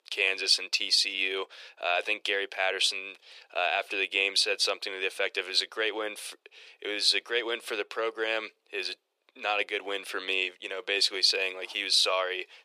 kansas and tcu uh, i think gary patterson uh, after the game said something to the effect of it was a great win for it was a great win for the program it was a, not a good win for me you know basically saying like he was sorry